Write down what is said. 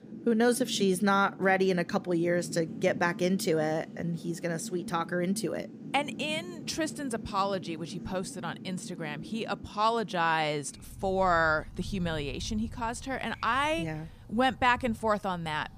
Who knows if she's not ready in a couple of years to get back into it and he's gonna sweet talk her into it. And in Tristan's apology, which he posted on Instagram, he apologized for the humiliation he caused her. And I yeah. went back and forth on that